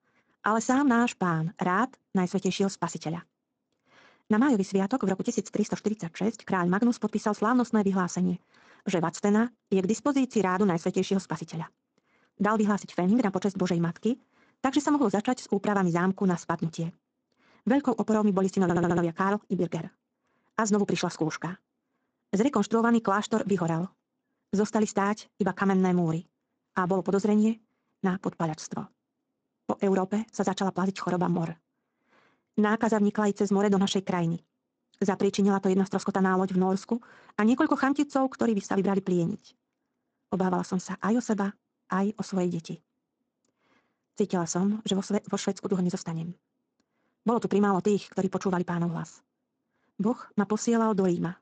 ale sám náš pán, rád najsvetejšieho Spasiteľa. Na májový sviatok v roku 1346 kráľ Magnus podpísal slávnostné vyhlásenie, že Vactena je k dispozícii rádu Najsvetejšieho spasiteľa. Dal vyhlásiť Fening na počest Božej matky, takže sa mohlo začať s úpravami zámku na spadnutie. Veľkou oporou mi boli synovia Karl i Birger. A znovu prišla skúška. Zrekonštruovaný kláštor vyhorel – zostali stáť iba kamenné múry a bolo podozrenie na podpaľačstvo. Po Európe sa začala plaziť choroba mor. Nákaza vnikla i cez more do našej krajiny. Zapriečinila to jedna stroskotaná loď v Norsku a niekoľko chamticov, ktorí by sa vybrali plieniť. Obávala som sa aj o seba, aj o svoje deti. Cítila som, že vo, vo Švedsku dlho nezostanem. Bolo tu primálo tých, ktorí počúvali pánov hlas. Boh ma posielal do Ríma,